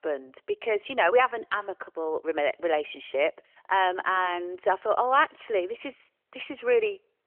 because you know we have an amicable re- relationship. Um, and I thought, oh, actually, this is this is really